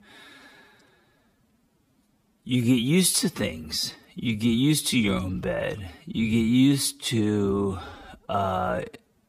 You get used to things. You get used to your own bed. You get used to uh,